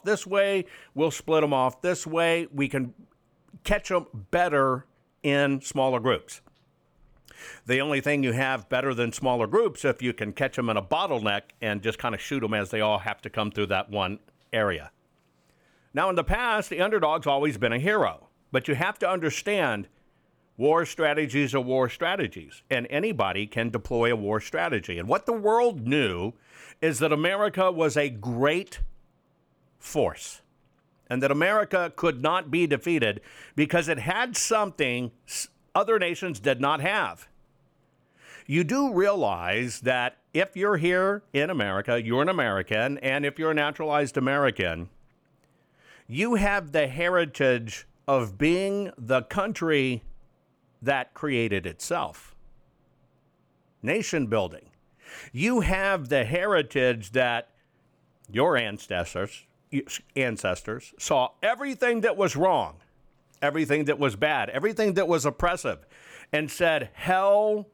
this way, we'll split them off this way. We can catch them better in smaller groups. The only thing you have better than smaller groups if you can catch them in a bottleneck and just kind of shoot them as they all have to come through that one area. Now, in the past, the underdog's always been a hero, but you have to understand war strategies are war strategies, and anybody can deploy a war strategy. And what the world knew is that America was a great force, and that America could not be defeated because it had something other nations did not have. You do realize that if you're here in America, you're an American, and if you're a naturalized American, you have the heritage of being the country that created itself. Nation building. You have the heritage that your ancestors ancestors saw everything that was wrong, everything that was bad, everything that was oppressive and said, "Hell